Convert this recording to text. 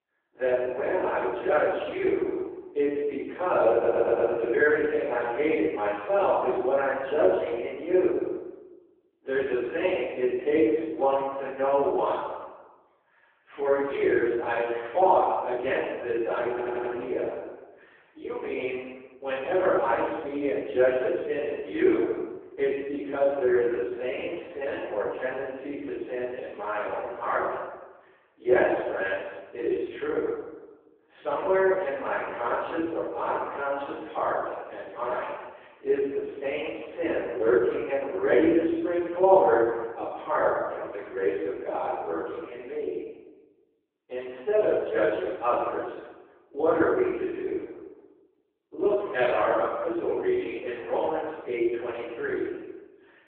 that when I judge you, it's because the very thing I hate in myself is what I'm judging in you. There's a saying it takes one to know one. For years, I fought against this idea. You mean, whenever I see and judge a sin in you, it's because there is the same sin or tendency to sin in my own heart? Yes, friends, it is true. Somewhere in my conscious or unconscious heart and mind is the same sin lurking and ready to spring forward, apart from the grace of God working in me instead of judging others what are we to do look at our epistle reading in romans